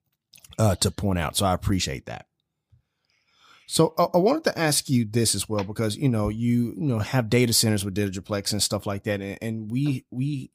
uh, to point out. So I appreciate that. So uh, I wanted to ask you this as well because you know you you know, have data centers with DigiPlex and stuff like that, and, and we we